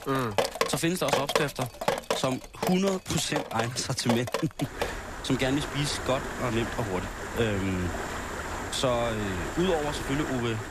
mm. så findes der også opskrifter, som 100% egner sig til mænd som gerne vil spise godt og nemt og hurtigt. Øhm, så øh, udover selvfølgelig Ove,